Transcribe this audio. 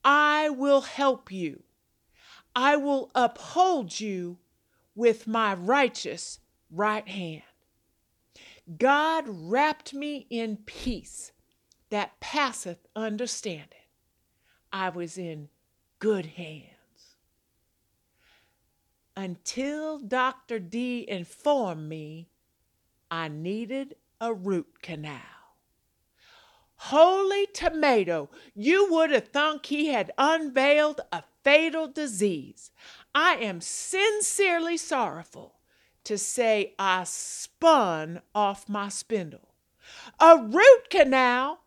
I will help you, I will uphold you with my righteous right hand. God wrapped me in peace that passeth understanding. I was in good hands until Dr. D informed me I needed a root canal. Holy tomato, you would have thunk he had unveiled a fatal disease. I am sincerely sorrowful to say I spun off my spindle. A root canal?